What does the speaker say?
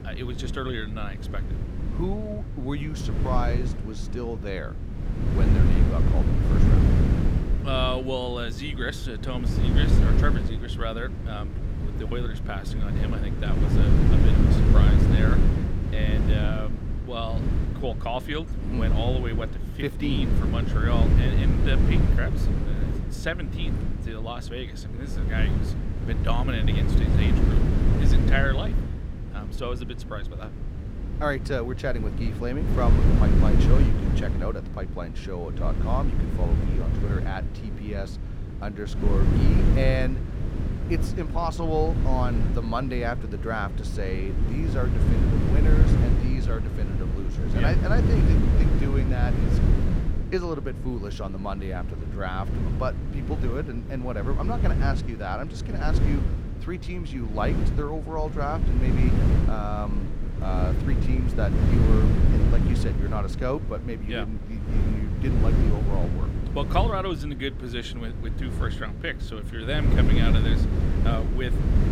it was just earlier than I expected. Who were you surprised was still there when their name got called in the first round? Uh well, uh, Zegris, uh, Thomas Zegris or Trevor Zegris rather. Um, with the Oilers passing on him, I think that was a, a bit of a surprise there. And, um, well, Cole Caulfield mm-hmm. went all the way, what, to 15 for Montreal. And, and uh, Peyton Krebs, uh, 17th to Las Vegas. I mean, this is a guy who's been dominant against his age group his entire life. Um, so I was a bit surprised by that. All right. Uh, we're chatting with Guy Flaming from The Pipeline Show. You can check it out at thepipelineshow.com. You can follow Guy on Twitter at TPS underscore Gee And,. It's impossible on the Monday after the draft to say these are definitive winners and these are definitive losers. And yeah. I and I think think doing that is is a little bit foolish on the Monday after the draft, but people do it and, and whatever. I'm not gonna ask you that. I'm just gonna ask you Three teams you liked their overall draft, and maybe um, uh, three teams that you were in like you said you're not a scout, but maybe you yeah. didn't you, you didn't like the overall work. Well, Colorado is in a good position with with two first round picks. So if you're them coming out of this uh, with